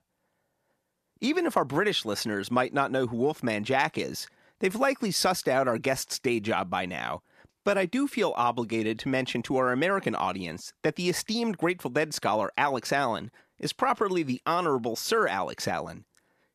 Even if our British listeners might not know who Wolfman Jack is, they've likely sussed out our guest's day job by now, but I do feel obligated to mention to our American audience that the esteemed Grateful Dead scholar Alex Allen, is properly the Honorable Sir Alex Allen.